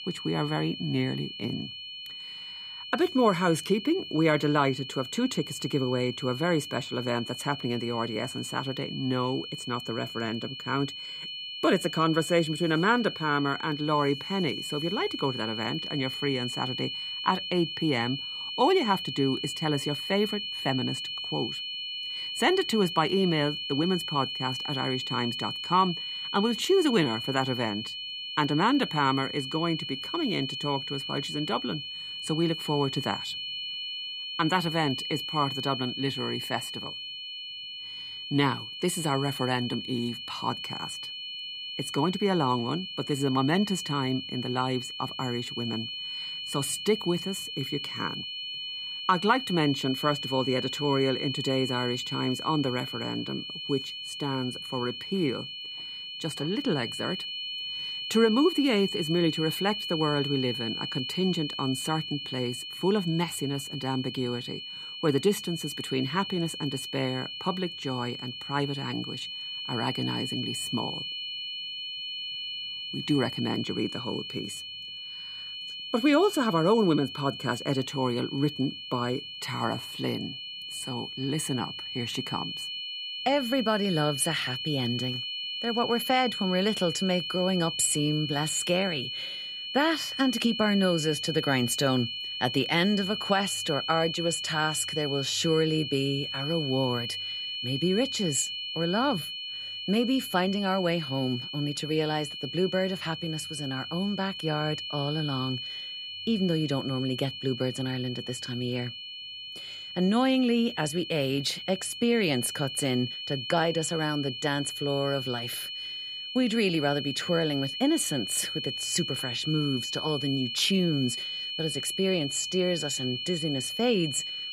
which we are very nearly in. A bit more housekeeping. We are delighted to have two tickets to give away to a very special event that's happening in the RDS on Saturday. No, it's not the referendum count, but it's a conversation between Amanda Palmer and Laurie Penny. So if you'd like to go to that event and you're free on Saturday at 8pm, all you have to do is tell us your favourite feminist quote. Send it to us by email, thewomen'spodcast at irishtimes.com and we'll choose a winner for that event. And Amanda Palmer is going to be coming in to talk to us while she's in Dublin. So we look forward to that. And that event is part of the Dublin Literary Festival. Now, this is our Referendum Eve podcast. It's going to be a long one, but this is a momentous time in the lives of Irish women. So stick with us if you can. I'd like to mention, first of all, the editorial in today's Irish Times on the referendum, which stands for repeal. Just a little excerpt. To remove the eighth is merely to reflect the world we live in, a contingent, uncertain place full of messiness and ambiguity, where the distances between happiness and despair, public joy and private anguish are agonisingly small. We do recommend you read the whole piece. But we also have our own women's podcast editorial written by Tara Flynn. So listen up, here she comes. Everybody loves a happy ending. They're what we're fed when we're little to make growing up seem less scary. That and to keep our noses to the grindstone. At the end of a quest or arduous task, there will surely be a reward. Maybe riches or love. Maybe finding our way home only to realize that the bluebird of happiness was in our own backyard all along. Even though you don't normally get bluebirds in Ireland at this time of year. Annoyingly, as we age, experience cuts in to guide us around the dance floor of life. We'd really rather be twirling with innocence with its super fresh moves to all the new tunes. But as experience steers us and dizziness fades,